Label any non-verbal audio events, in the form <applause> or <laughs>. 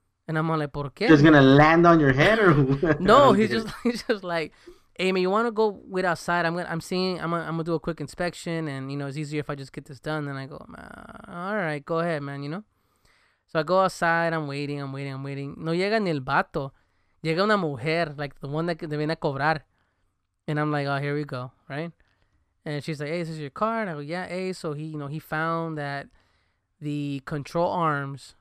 And I'm like, ¿por qué? Just going to land on your head? Or... <laughs> no, he's just, he's just like, hey, man, you want to go wait outside? I'm gonna, I'm seeing, I'm going I'm to do a quick inspection. And, you know, it's easier if I just get this done. Then I go, ah, all right, go ahead, man, you know? So I go outside. I'm waiting, I'm waiting, I'm waiting. No llega ni el vato. Llega una mujer, like, the one that deben de cobrar. And I'm like, oh, here we go, right? And she's like, hey, is this is your car. And I go, yeah, hey. So he, you know, he found that the control arms